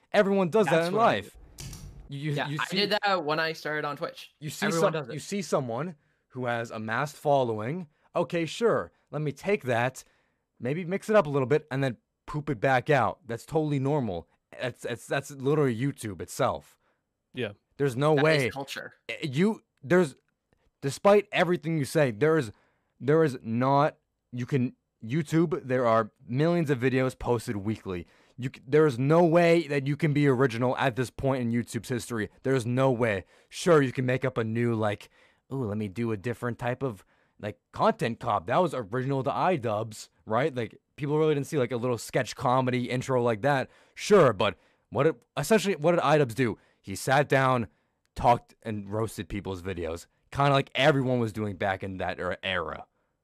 Everyone does that in life. I you. Yeah, you see, I did that when I started on Twitch. You see, Everyone some, does it. you see someone who has a mass following. Okay, sure. Let me take that, maybe mix it up a little bit and then poop it back out. That's totally normal. That's that's, that's literally YouTube itself. Yeah. There's no that way. That's culture. You there's despite everything you say, there's is, there is not you can YouTube there are millions of videos posted weekly. You there's no way that you can be original at this point in YouTube's history. There's no way. Sure, you can make up a new like Ooh, let me do a different type of like content cop. That was original to Idubbbz, right? Like people really didn't see like a little sketch comedy intro like that. Sure, but what it, essentially what did Idubbbz do? He sat down, talked, and roasted people's videos, kind of like everyone was doing back in that era.